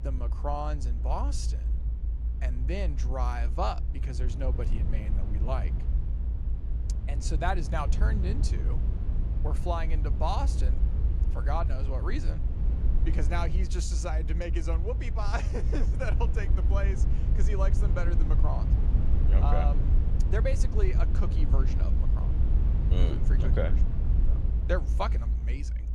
the Macron's in Boston, and then drive up? Because there's nobody in Maine that we like. And so that is now turned into, we're flying into Boston for God knows what reason. Because now he's just decided to make his own whoopie pie that'll take the place because he likes them better than Macron's. Okay. Um, they're basically a cookie version of Macron. Mm, okay. cookies, so. they're fucking amazing